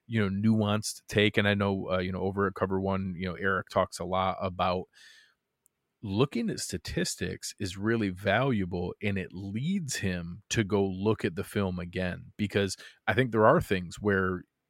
you know nuanced take and i know uh, you know over at cover one you know eric talks a lot about looking at statistics is really valuable and it leads him to go look at the film again because i think there are things where